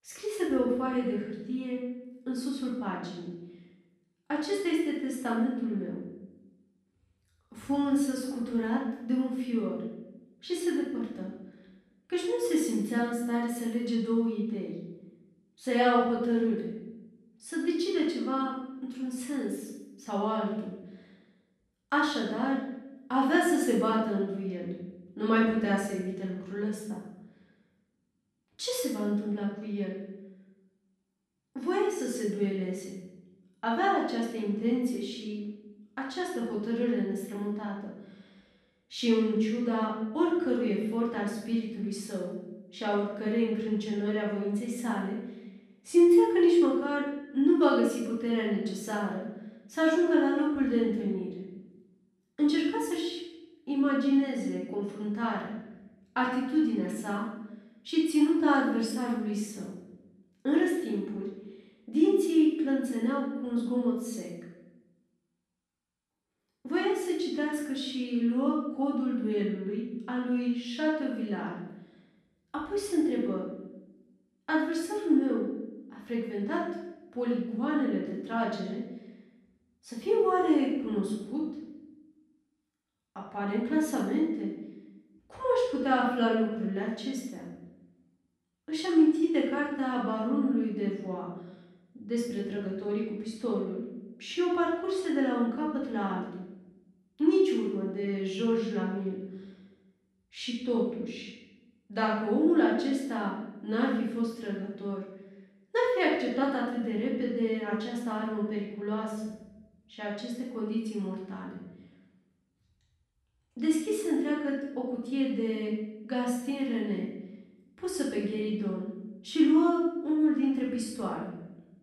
scrise pe o foaie de hârtie în susul paginii. Acesta este testamentul meu. Fu însă scuturat de un fior și se depărtă, căci nu se simțea în stare să lege două idei să ia o hotărâre, să decide ceva într-un sens sau altul. Așadar, avea să se bată în duel, nu mai putea să evite lucrul ăsta. Ce se va întâmpla cu el? Voia să se dueleze. Avea această intenție și această hotărâre nestrămutată. Și în ciuda oricărui efort al spiritului său și a oricărei încrâncenări a voinței sale, Simțea că nici măcar nu va găsi puterea necesară să ajungă la locul de întâlnire. Încerca să-și imagineze confruntarea, atitudinea sa și ținuta adversarului său. În răstimpuri, dinții clănțăneau cu un zgomot sec. Voia să citească și luă codul duelului a lui Chateau Villard. Apoi se întrebă adversarul meu a frecventat poligoanele de tragere, să fie oare cunoscut? Apare în clasamente? Cum aș putea afla lucrurile acestea? Își aminti de cartea baronului de voa despre trăgătorii cu pistolul și o parcurse de la un capăt la altul. Nici urmă de George Lamil. Și totuși, dacă omul acesta n-ar fi fost trăgător, n-ar fi acceptat atât de repede această armă periculoasă și aceste condiții mortale. Deschise întreagă o cutie de gastin rene pusă pe gheridon și luă unul dintre pistoale.